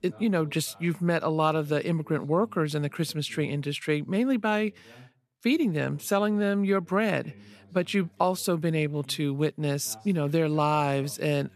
you know, just you've met a lot of the immigrant workers in the Christmas tree industry mainly by. Feeding them, selling them your bread, but you've also been able to witness, you know, their lives, and